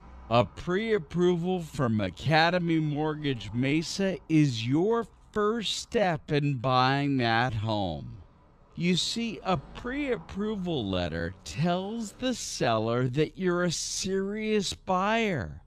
A pre approval from Academy Mortgage Mesa is your first step in buying that home you see a pre-approval letter tells the seller that you're a serious buyer